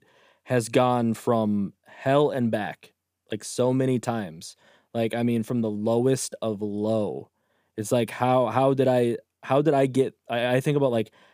has gone from hell and back like so many times like i mean from the lowest of low it's like how how did i how did i get i, I think about like